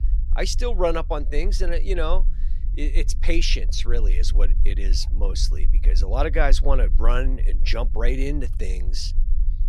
I still run up on things, and it, you know, it, it's patience really is what it is mostly. Because a lot of guys want to run and jump right into things,